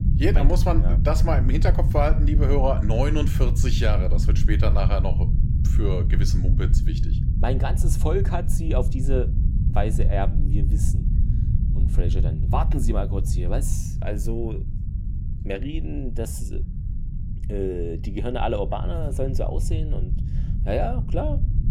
ja, da muss man das mal im Hinterkopf behalten, liebe Hörer. 49 Jahre, das wird später nachher noch für gewisse Mumpets wichtig. Mein ganzes Volk hat sie auf diese Weise erben, wir wissen. Und Fraser dann warten Sie mal kurz hier, was? Also, Marine, das. Die Gehirne aller Urbaner sollen so aussehen und, naja, klar.